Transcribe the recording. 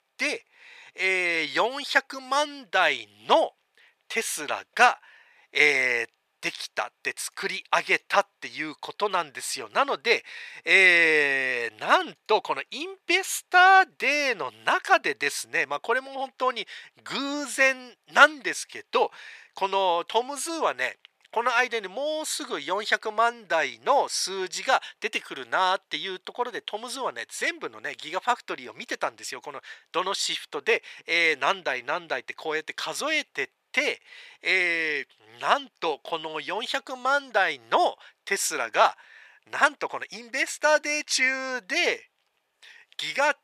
で、えー400万台のテスラが、えー、できたたっってて作り上げたっていうことなんですよなのでえなんとこのインベスターデーの中でですねまあこれも本当に偶然なんですけどこのトム・ズはねこの間にもうすぐ400万台の数字が出てくるなっていうところでトム・ズはね全部のねギガファクトリーを見てたんですよこのどのシフトでえ何台何台ってこうやって数えてて。てえー、なんとこの400万台のテスラがなんとこのインベスターデー中でギガ